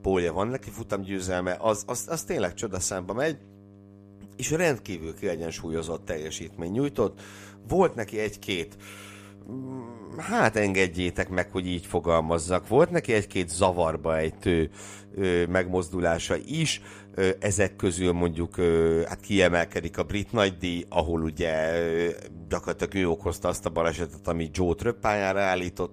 pólja van neki, futam győzelme, az, az, az tényleg csodaszámba megy, és rendkívül kiegyensúlyozott teljesítmény nyújtott. Volt neki egy-két hát engedjétek meg, hogy így fogalmazzak. Volt neki egy-két zavarba egy tő ö, megmozdulása is, ö, ezek közül mondjuk ö, hát kiemelkedik a brit nagydi, ahol ugye ö, gyakorlatilag ő okozta azt a balesetet, ami Joe Tröpp